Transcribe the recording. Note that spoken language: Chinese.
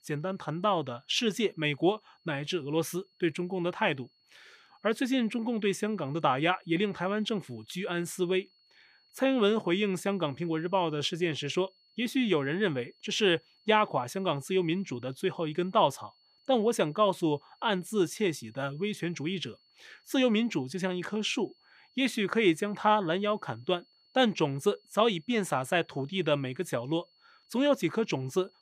简单谈到的，世界、美国乃至俄罗斯对中共的态度。而最近中共对香港的打压，也令台湾政府居安思危。蔡英文回应香港《苹果日报》的事件时说：“也许有人认为这是压垮香港自由民主的最后一根稻草，但我想告诉暗自窃喜的威权主义者，自由民主就像一棵树，也许可以将它拦腰砍断，但种子早已遍洒在土地的每个角落。”总有几颗种子